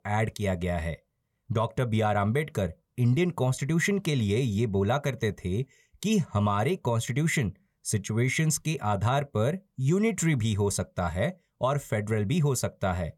add किया गया है doctor B are Ambedkar Indian constitution के लिए ये बोला करते थे कि हमारे कॉन्स्टिट्यूशन सिचुएशंस के आधार पर यूनिटरी भी हो सकता है और फेडरल भी हो सकता है